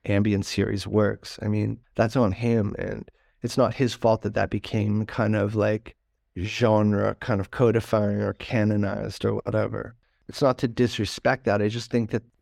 ambient series works. I mean, that's on him and it's not his fault that that became kind of like genre kind of codifying or canonized or whatever. It's not to disrespect that, I just think that